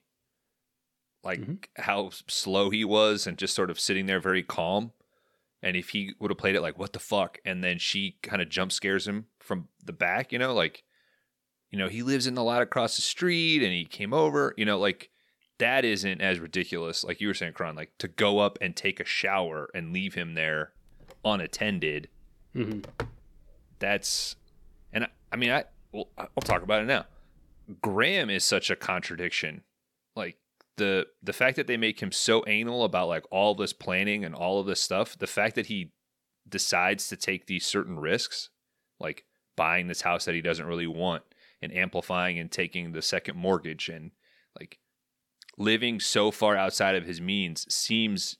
Like mm-hmm. how slow he was and just sort of sitting there very calm. And if he would have played it, like, what the fuck? And then she kind of jump scares him from the back, you know? Like, you know, he lives in the lot across the street and he came over, you know? Like, that isn't as ridiculous. Like you were saying, Kron, like to go up and take a shower and leave him there unattended. Mm-hmm. That's. I mean i' well, I'll talk about it now, Graham is such a contradiction like the the fact that they make him so anal about like all this planning and all of this stuff, the fact that he decides to take these certain risks, like buying this house that he doesn't really want and amplifying and taking the second mortgage and like living so far outside of his means seems